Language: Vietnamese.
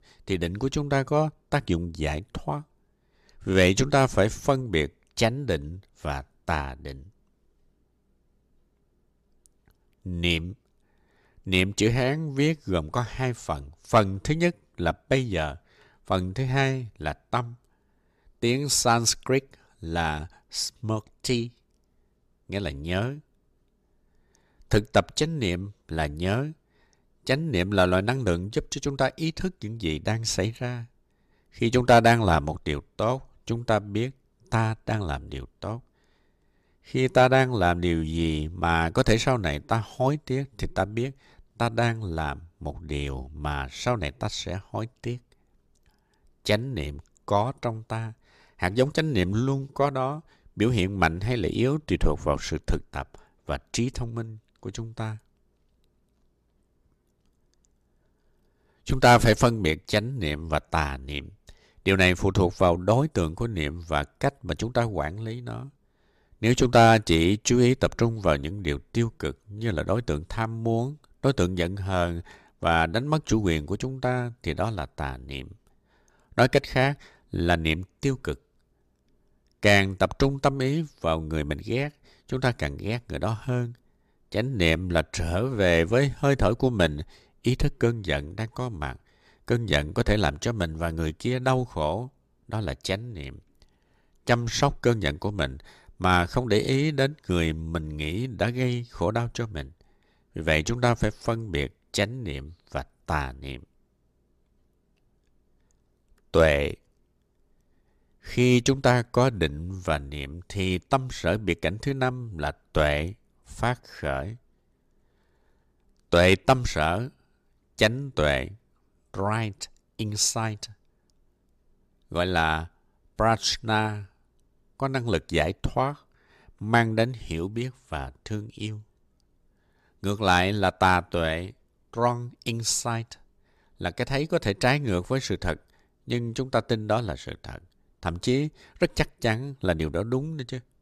thì định của chúng ta có tác dụng giải thoát. Vì vậy, chúng ta phải phân biệt chánh định và tà định. Niệm Niệm chữ Hán viết gồm có hai phần. Phần thứ nhất là bây giờ. Phần thứ hai là tâm. Tiếng Sanskrit là smrti, nghĩa là nhớ. Thực tập chánh niệm là nhớ. Chánh niệm là loại năng lượng giúp cho chúng ta ý thức những gì đang xảy ra. Khi chúng ta đang làm một điều tốt, chúng ta biết ta đang làm điều tốt. Khi ta đang làm điều gì mà có thể sau này ta hối tiếc thì ta biết ta đang làm một điều mà sau này ta sẽ hối tiếc. Chánh niệm có trong ta, hạt giống chánh niệm luôn có đó, biểu hiện mạnh hay là yếu tùy thuộc vào sự thực tập và trí thông minh của chúng ta. Chúng ta phải phân biệt chánh niệm và tà niệm. Điều này phụ thuộc vào đối tượng của niệm và cách mà chúng ta quản lý nó. Nếu chúng ta chỉ chú ý tập trung vào những điều tiêu cực như là đối tượng tham muốn, đối tượng giận hờn và đánh mất chủ quyền của chúng ta thì đó là tà niệm. Nói cách khác là niệm tiêu cực. Càng tập trung tâm ý vào người mình ghét, chúng ta càng ghét người đó hơn chánh niệm là trở về với hơi thở của mình ý thức cơn giận đang có mặt cơn giận có thể làm cho mình và người kia đau khổ đó là chánh niệm chăm sóc cơn giận của mình mà không để ý đến người mình nghĩ đã gây khổ đau cho mình vì vậy chúng ta phải phân biệt chánh niệm và tà niệm tuệ khi chúng ta có định và niệm thì tâm sở biệt cảnh thứ năm là tuệ phát khởi tuệ tâm sở chánh tuệ right insight gọi là prajna có năng lực giải thoát mang đến hiểu biết và thương yêu ngược lại là tà tuệ wrong insight là cái thấy có thể trái ngược với sự thật nhưng chúng ta tin đó là sự thật thậm chí rất chắc chắn là điều đó đúng nữa chứ